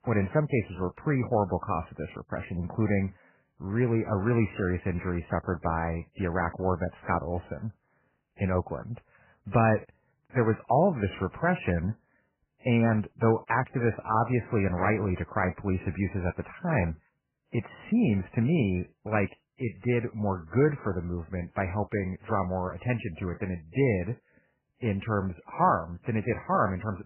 what in some cases were pretty horrible costs of this repression, including really a really serious injury suffered by the Iraq war vet Scott Olson in Oakland. But there was all of this repression, and though activists obviously and rightly decried police abuses at the time, it seems to me like it did more good for the movement by helping draw more attention to it than it did in terms harm, than it did harm in terms